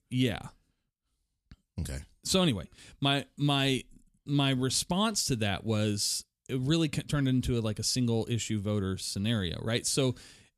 Yeah. Okay. So anyway, my my. My response to that was it really turned into a, like a single issue voter scenario, right? So,